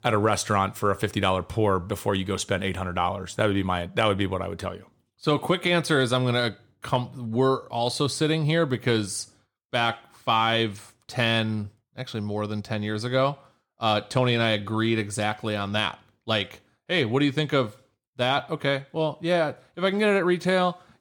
at a restaurant for a $50 pour before you go spend $800. That would be my. That would be what I would tell you. So, quick answer is I'm gonna come. We're also sitting here because back five, 10, actually more than ten years ago, uh, Tony and I agreed exactly on that. Like, hey, what do you think of that? Okay, well, yeah, if I can get it at retail.